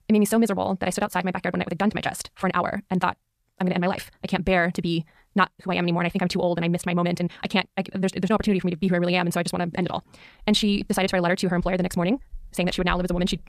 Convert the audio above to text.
It made me so miserable that I stood outside my backyard one night with a gun to my chest for an hour and thought, "I'm going to end my life. I can't bear to be not who I am anymore." And I think I'm too old, and I missed my moment, and I can't. I, there's, there's no opportunity for me to be who I really am, and so I just want to end it all. And she decided to write a letter to her employer the next morning, saying that she would now live as a woman. She